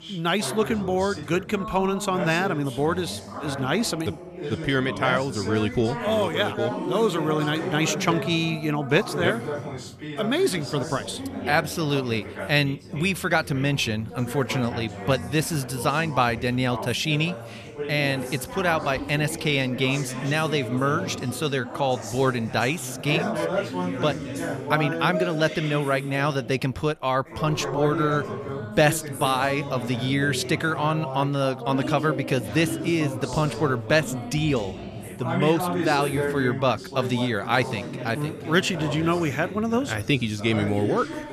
nice looking board, good components on that. I mean, the board is, is nice. I mean, the, the pyramid tiles are really cool. They oh, yeah, really cool. those are really nice, nice chunky you know, bits there. Yep. Amazing for the price, absolutely. And we forgot to mention, unfortunately, but this is designed by Danielle Tashini and it's put out by NSKN Games. Now they've merged, and so they're called Board and Dice Games. I mean, I'm going to let them know right now that they can put our Punch Border Best Buy of the Year sticker on, on, the, on the cover because this is the Punch Border Best Deal, the most value for your buck of the year, I think. I think. Richie, did you know we had one of those? I think he just gave me more work.